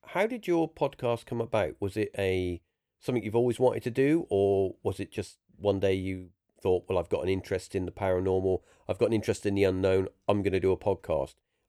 how did your podcast come about was it a something you've always wanted to do or was it just one day you thought well i've got an interest in the paranormal i've got an interest in the unknown i'm going to do a podcast